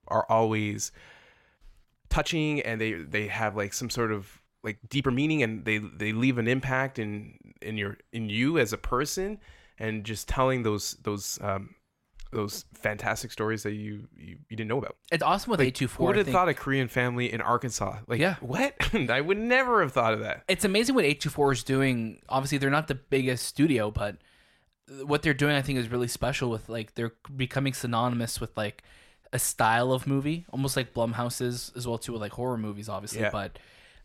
are always touching, and they they have like some sort of like deeper meaning, and they, they leave an impact in, in your in you as a person, and just telling those those um, those fantastic stories that you you, you didn't know about. It's awesome with like, A two Who would have I think, thought a Korean family in Arkansas? Like, yeah. what? I would never have thought of that. It's amazing what A two is doing. Obviously, they're not the biggest studio, but what they're doing, I think, is really special. With like, they're becoming synonymous with like a style of movie, almost like Blumhouse is, as well, too, with like horror movies. Obviously, yeah. but